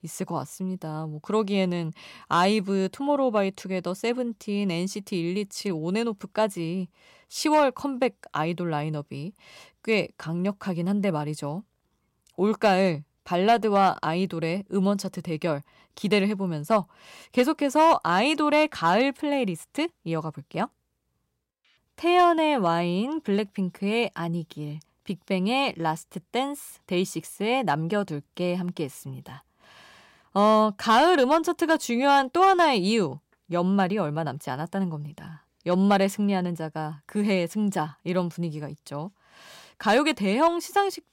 있을 것 같습니다. 뭐 그러기에는 아이브, 투모로우바이투게더, 세븐틴, NCT 일리치, 온앤오프까지 10월 컴백 아이돌 라인업이 꽤 강력하긴 한데 말이죠. 올가을 발라드와 아이돌의 음원 차트 대결 기대를 해보면서 계속해서 아이돌의 가을 플레이리스트 이어가 볼게요. 태연의 와인, 블랙핑크의 아니길. 빅뱅의 라스트 댄스 데이식스에 남겨둘게 함께했습니다 어, 가을 음원차트가 중요한 또 하나의 이유 연말이 얼마 남지 않았다는 겁니다 연말에 승리하는 자가 그 해의 승자 이런 분위기가 있죠 가요계 대형